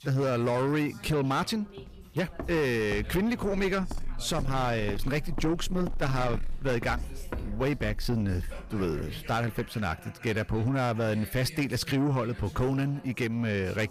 der hedder Laurie Kilmartin. Ja. Uh, kvindelig komiker, som har uh, sådan rigtig jokes med, der har været i gang way back siden... Uh, du ved, Star 90'erne, gætter på. Hun har været en fast del af skriveholdet på Conan igennem øh,